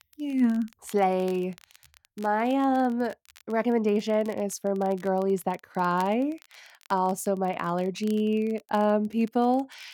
Yeah, slay. My um recommendation is for my girlies that cry, also my allergy um people.